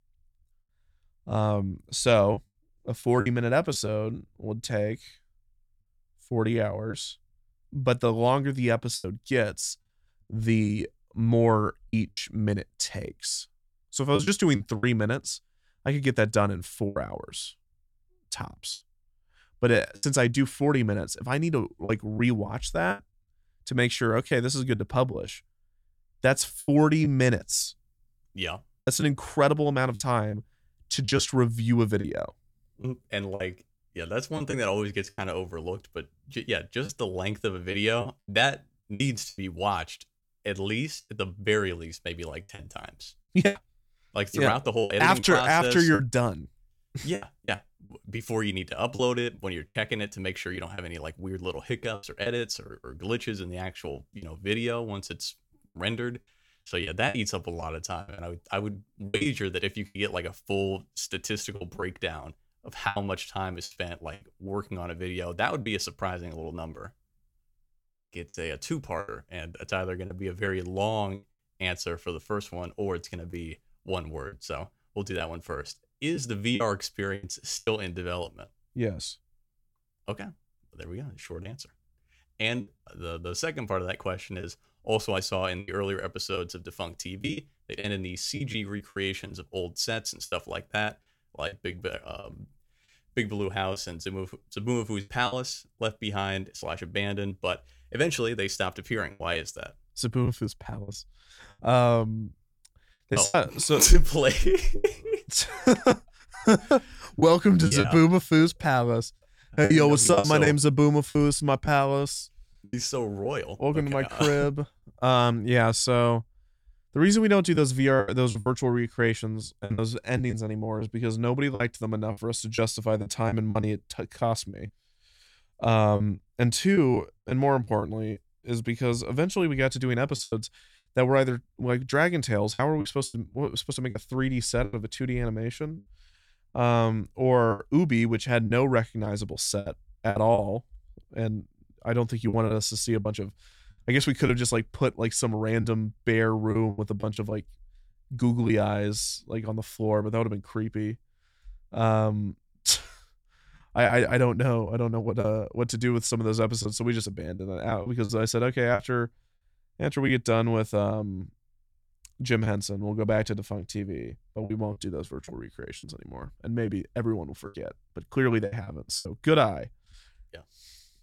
Um, so a forty minute episode would take 40 hours. But the longer the episode gets, the more each minute takes. So if I was just doing 3 minutes, I could get that done in 4 hours tops. But it, since I do 40 minutes, if I need to like rewatch that to make sure okay, this is good to publish, that's 40 minutes. Yeah. That's an incredible amount of time to just review a video and like yeah, that's one thing that always gets kind of overlooked. But j- yeah, just the length of a video that needs to be watched at least, at the very least, maybe like ten times. Yeah, like throughout yeah. the whole editing. After process. after you're done. yeah, yeah. Before you need to upload it, when you're checking it to make sure you don't have any like weird little hiccups or edits or, or glitches in the actual you know video once it's rendered. So yeah, that eats up a lot of time, and I, w- I would wager that if you could get like a full statistical breakdown. Of how much time is spent like working on a video, that would be a surprising little number. It's a, a two-parter, and it's either going to be a very long answer for the first one, or it's going to be one word. So we'll do that one first. Is the VR experience still in development? Yes. Okay. Well, there we go. Short answer. And the the second part of that question is also I saw in the earlier episodes of Defunct TV, they end in these CG recreations of old sets and stuff like that, like big. Um, Big blue house and Zabumafu, Zabumafu's palace left behind/slash abandoned, but eventually they stopped appearing. Why is that? Zaboomafoo's palace. Um, they oh. saw so to play. Welcome to yeah. Zaboomafoo's palace. Hey yo, what's know, he up? So, my name's Zaboomafoo. It's my palace. He's so royal. Welcome okay. to my crib. um, yeah, so. The reason we don't do those VR those virtual recreations and those endings anymore is because nobody liked them enough for us to justify the time and money it t- cost me. Um and two and more importantly is because eventually we got to doing episodes that were either like dragon tales, how are we supposed to what, supposed to make a 3D set out of a 2D animation? Um or Ubi which had no recognizable set at all and I don't think you wanted us to see a bunch of I guess we could have just like put like some random bare room with a bunch of like googly eyes like on the floor, but that would have been creepy. Um, I, I I don't know I don't know what uh what to do with some of those episodes, so we just abandoned it out because I said okay after after we get done with um Jim Henson, we'll go back to Defunct TV, but we won't do those virtual recreations anymore, and maybe everyone will forget. But clearly they haven't. So good eye, yeah.